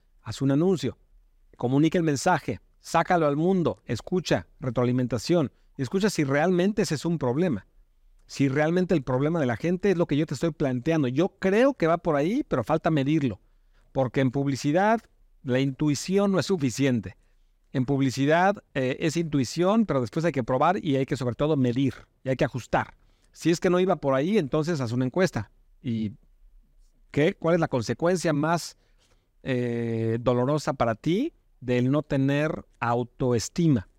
haz un anuncio, Comunica el mensaje, sácalo al mundo, escucha, retroalimentación, y escucha si realmente ese es un problema. Si realmente el problema de la gente es lo que yo te estoy planteando. Yo creo que va por ahí, pero falta medirlo. Porque en publicidad la intuición no es suficiente. En publicidad eh, es intuición, pero después hay que probar y hay que sobre todo medir y hay que ajustar. Si es que no iba por ahí, entonces haz una encuesta. ¿Y qué? ¿Cuál es la consecuencia más eh, dolorosa para ti del no tener autoestima